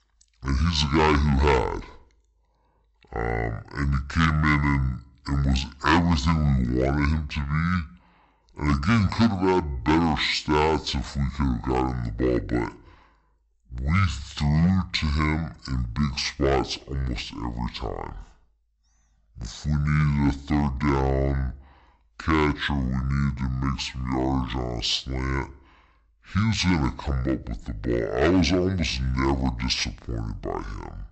And he's a guy who had. Um, and he came in and, and was everything we wanted him to be. And again, could have had better stats if we could have gotten the ball, but we threw to him in big spots almost every time. If we needed a third down catch or we needed to make some yardage on a slant, he was going to come up with the ball. I was almost never disappointed by him,